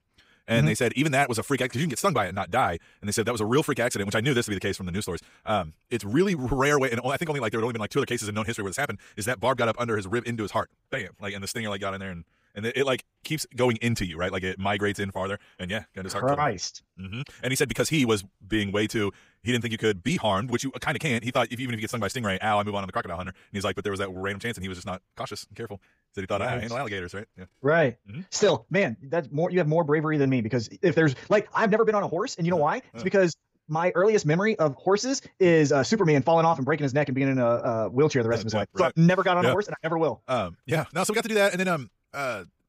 And mm-hmm. they said even that was a freak accident because you can get stung by it and not die. And they said that was a real freak accident, which I knew this to be the case from the news stories. Um, it's really rare way, and only- I think only like there would only been like two other cases in known history where this happened. Is that Barb got up under his rib into his heart, bam, like, and the stinger like got in there, and and it, it like keeps going into you, right? Like it migrates in farther, and yeah, got into his Christ. heart. Christ. And, mm-hmm. and he said because he was being way too. He didn't think you could be harmed, which you kind of can't. He thought if even if you get stung by a stingray, ow, I move on on the crocodile hunter. And he's like, but there was that random chance, and he was just not cautious and careful. He said he thought I I handle alligators, right? Yeah, right. Mm -hmm. Still, man, that's more. You have more bravery than me because if there's like, I've never been on a horse, and you know Uh why? It's Uh because my earliest memory of horses is uh, superman falling off and breaking his neck and being in a, a wheelchair the rest yeah, of his yeah, life right. so i never got on yeah. a horse and i never will um, yeah no so we got to do that and then um,